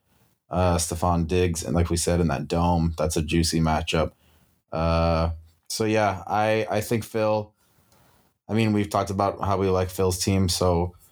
Uh, Stefan Diggs and like we said in that dome, that's a juicy matchup. Uh, so yeah, I I think Phil I mean, we've talked about how we like Phil's team, so